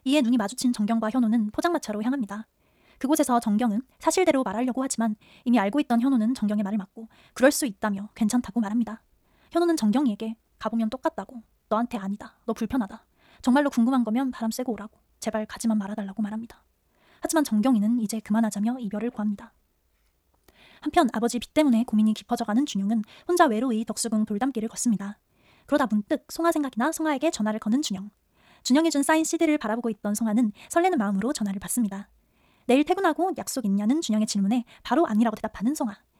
이에 눈이 마주친 정경과 현우는 포장마차로 향합니다. 그곳에서 정경은 사실대로 말하려고 하지만 이미 알고 있던 현우는 정경의 말을 막고 그럴 수 있다며 괜찮다고 말합니다. 현우는 정경이에게 가보면 똑같다고 너한테 아니다. 너 불편하다. 정말로 궁금한 거면 바람 쐬고 오라고 제발 가지만 말아 달라고 말합니다. 하지만 정경이는 이제 그만하자며 이별을 고합니다. 한편 아버지 빚 때문에 고민이 깊어져가는 준영은 혼자 외로이 덕수궁 돌담길을 걷습니다. 그러다 문득 송아 송하 생각이나 송아에게 전화를 거는 준영. 준영이 준 사인 CD를 바라보고 있던 송아는 설레는 마음으로 전화를 받습니다. 내일 퇴근하고 약속 있냐는 준영의 질문에 바로 아니라고 대답하는 송아.